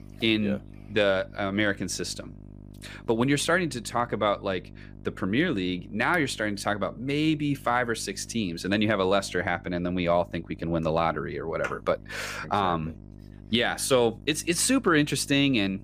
in yeah. the american system but when you're starting to talk about like the premier league, now you're starting to talk about maybe five or six teams and then you have a Leicester happen. And then we all think we can win the lottery or whatever, but, exactly. um, yeah, so it's, it's super interesting. And,